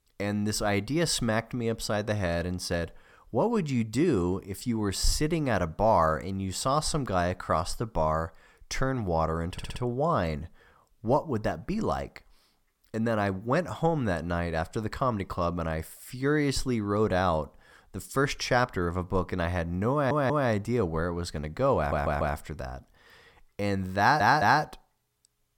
And this idea smacked me upside the head and said, What would you do if you were sitting at a bar and you saw some guy across the bar turn water into wine? What would that be like? And then I went home that night after the comedy club and I furiously wrote out the first chapter of a book and I had no idea where it was going to go after that. And that.